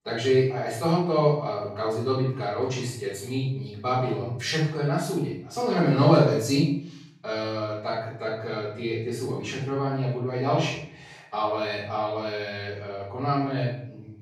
Takže aj z tohoto uh, kauzy dobytkár, očistec, mýtnik, Babylon, uh-huh. všetko je na súde. A samozrejme nové veci, uh, tak, tak tie, tie sú vo vyšetrovaní a budú aj ďalšie. Ale, ale uh, konáme